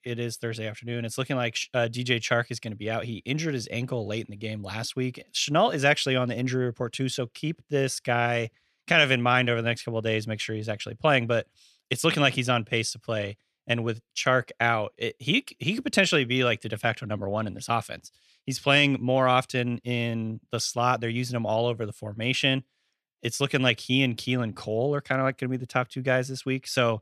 it is Thursday afternoon. It's looking like uh, DJ Chark is going to be out. He injured his ankle late in the game last week. Chenault is actually on the injury report too. So keep this guy kind of in mind over the next couple of days. Make sure he's actually playing, but it's looking like he's on pace to play. And with Chark out, it, he he could potentially be like the de facto number one in this offense. He's playing more often in the slot. They're using him all over the formation. It's looking like he and Keelan Cole are kind of like going to be the top two guys this week. So